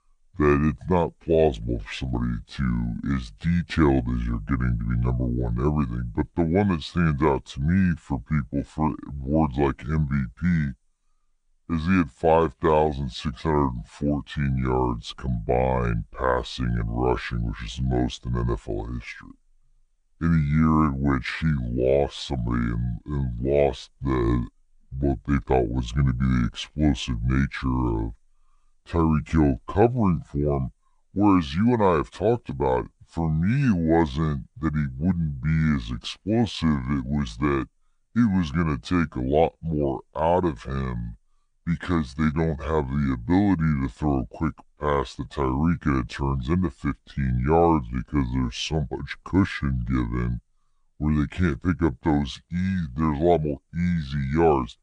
that it's not plausible for somebody to, as detailed as you're getting to be number one, in everything. But the one that stands out to me for people, for words like MVP, is he had 5,614 yards combined passing and rushing, which is the most in NFL history. In a year in which he lost somebody and, and lost the what they thought was going to be the explosive nature of Tyreek Hill covering form. Whereas you and I have talked about, it. for me, it wasn't that he wouldn't be as explosive. It was that it was going to take a lot more out of him because they don't have the ability to throw a quick pass to Tyreek, and it turns into 15 yards because there's so much cushion given, where they can't pick up those easy. There's a lot more easy yards.